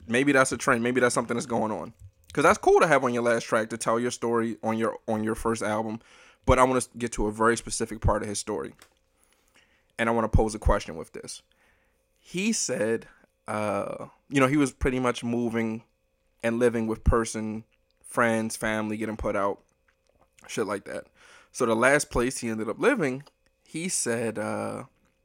maybe that's a trend, maybe that's something that's going on. Cuz that's cool to have on your last track to tell your story on your on your first album, but I want to get to a very specific part of his story. And I want to pose a question with this. He said, uh, you know, he was pretty much moving and living with person Friends, family getting put out, shit like that. So the last place he ended up living, he said, uh,